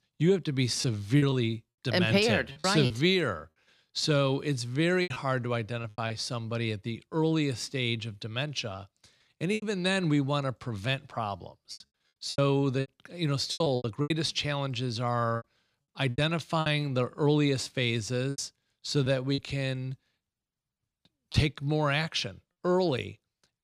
you have to be severely demented, severe. So it's very hard to identify somebody at the earliest stage of dementia and even then we want to prevent problems. So the you know still the greatest challenges are identifying the earliest phases so that we can take more action early